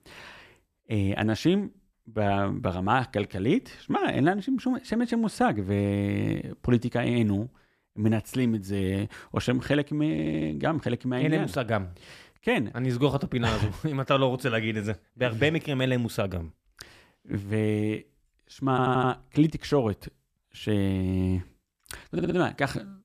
אנשים ברמה הכלכלית, שמע, אין לאנשים שום... שם אין שם, שם, שם, שם מושג, ופוליטיקאינו מנצלים את זה, או שהם חלק, גם חלק מהעניין. אין כן, להם מושג גם. כן, אני אסגור לך את הפינה הזו, אם אתה לא רוצה להגיד את זה. בהרבה מקרים אין להם מושג גם. ושמע, כלי תקשורת ש... אתה יודע מה,